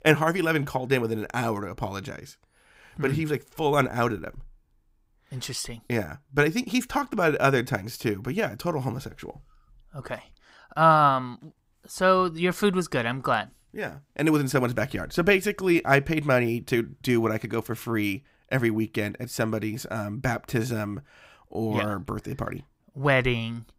and harvey levin called in within an hour to apologize but mm-hmm. he was like full on outed him interesting yeah but i think he's talked about it other times too but yeah total homosexual okay um so your food was good i'm glad yeah and it was in someone's backyard so basically i paid money to do what i could go for free every weekend at somebody's um, baptism or yeah. birthday party wedding